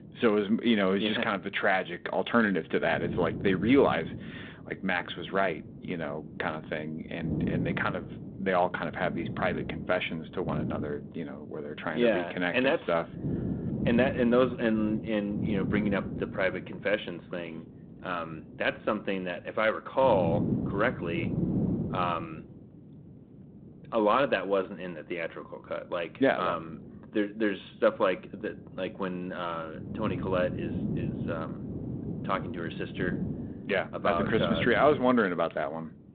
So it was, you know, it was yeah. just kind of the tragic alternative to that. It's like they realize, like Max was right, you know, kind of thing, and and they kind of they all kind of have these private confessions to one another, you know, where they're trying yeah. to reconnect and, and stuff. And that and those and and you know, bringing up the private confessions thing. Um, that's something that if I recall correctly um, a lot of that wasn't in the theatrical cut like yeah, um yeah. There, there's stuff like that, like when uh Tony Collette is is um, talking to her sister yeah about the christmas uh, tree I was wondering about that one